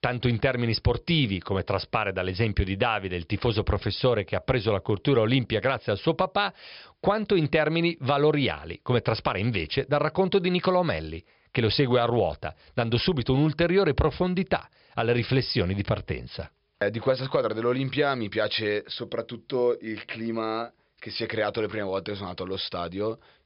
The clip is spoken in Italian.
Tanto in termini sportivi, come traspare dall'esempio di Davide, il tifoso professore che ha preso la cultura Olimpia grazie al suo papà, quanto in termini valoriali, come traspare invece dal racconto di Niccolò Melli, che lo segue a ruota, dando subito un'ulteriore profondità alle riflessioni di partenza. Di questa squadra dell'Olimpia mi piace soprattutto il clima. Che si è creato le prime volte che sono andato allo stadio,